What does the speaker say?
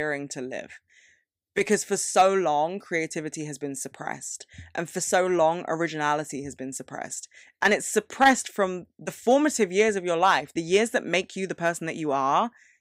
to live. Because for so long, creativity has been suppressed. And for so long, originality has been suppressed. And it's suppressed from the formative years of your life, the years that make you the person that you are.